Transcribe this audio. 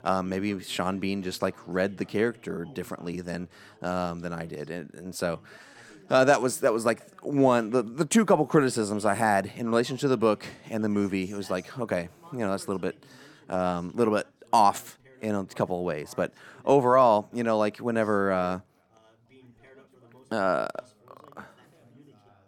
um, maybe Sean Bean just like read the character differently than, um, than I did. And, and so uh, that was that was like one the the two couple criticisms I had in relation to the book and the movie. It was like okay, you know, that's a little bit a um, little bit off. In a couple of ways, but overall, you know, like whenever, uh,